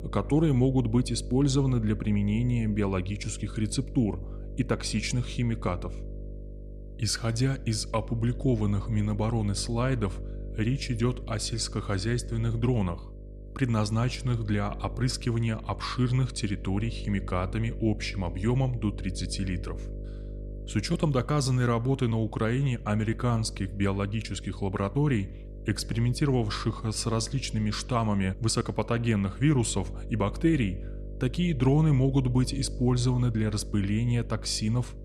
которые могут быть использованы для применения биологических рецептур и токсичных химикатов. Исходя из опубликованных минобороны слайдов, речь идет о сельскохозяйственных дронах предназначенных для опрыскивания обширных территорий химикатами общим объемом до 30 литров. С учетом доказанной работы на Украине американских биологических лабораторий, экспериментировавших с различными штаммами высокопатогенных вирусов и бактерий, такие дроны могут быть использованы для распыления токсинов